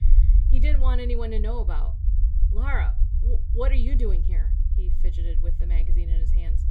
he didn't want anyone to know about. "lara, w- what are you doing here?" he fidgeted with the magazine in his hands.